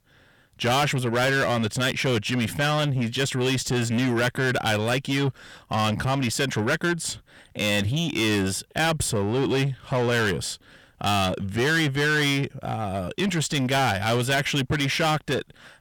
josh was a writer on the tonight show with jimmy fallon He's just released his new record i like you on comedy central records and he is absolutely hilarious uh, very, very uh, interesting guy. i was actually pretty shocked at